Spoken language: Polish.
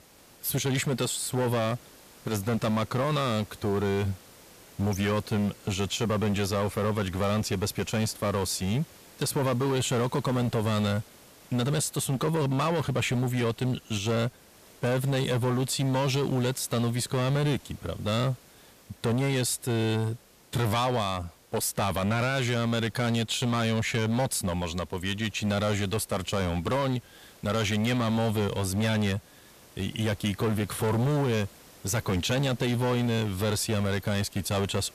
Słyszeliśmy też słowa prezydenta Macrona, który mówi o tym, że trzeba będzie zaoferować gwarancję bezpieczeństwa Rosji. Te słowa były szeroko komentowane, natomiast stosunkowo mało chyba się mówi o tym, że pewnej ewolucji może ulec stanowisko Ameryki, prawda? To nie jest trwała postawa. Na razie Amerykanie trzymają się mocno, można powiedzieć, i na razie dostarczają broń. Na razie nie ma mowy o zmianie jakiejkolwiek formuły zakończenia tej wojny w wersji amerykańskiej. Cały czas